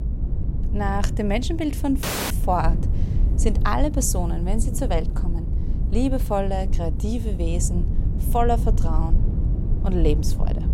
Nach dem Menschenbild von Fort sind alle Personen, wenn sie zur Welt kommen, liebevolle, kreative Wesen, voller Vertrauen und Lebensfreude.